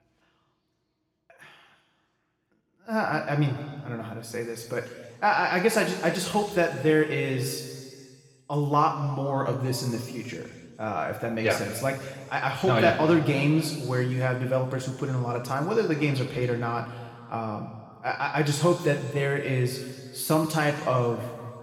Uh, I, I mean, I don't know how to say this, but I, I guess I just I just hope that there is a lot more of this in the future, uh, if that makes yeah. sense. Like, I, I hope no, that yeah. other games where you have developers who put in a lot of time, whether the games are paid or not, um, I, I just hope that there is some type of.